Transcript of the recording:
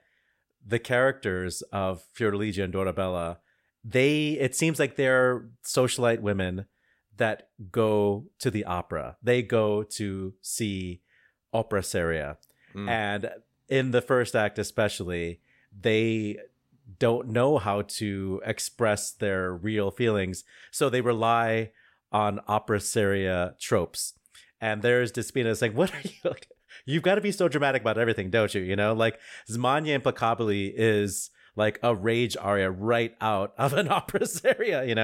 the characters of Fiorilegia and Dorabella, they, it seems like they're socialite women that go to the opera. They go to see opera seria. Mm. And in the first act especially, they don't know how to express their real feelings. So they rely on opera seria tropes. And there's Despina it's like, what are you looking like, at? you've got to be so dramatic about everything don't you you know like Zmania implacably is like a rage aria right out of an opera seria you